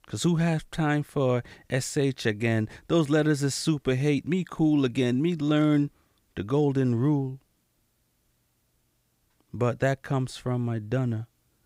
Cause who has time for SH again? Those letters is super hate, me cool again, me learn the golden rule. But that comes from my dunner.